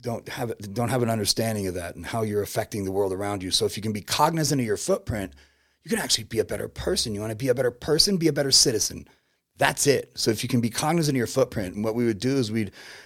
don't have don't have an understanding of that and how you're affecting the world around you. So if you can be cognizant of your footprint, you can actually be a better person. You want to be a better person, be a better citizen. That's it. So if you can be cognizant of your footprint, and what we would do is we'd